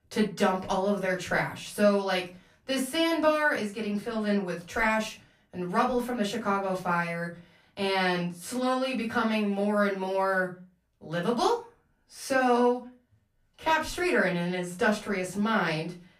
to dump all of their trash. So, like this sandbar is getting filled in with trash and rubble from the Chicago fire, and slowly becoming more and more livable. So, Cap Streeter, in an industrious mind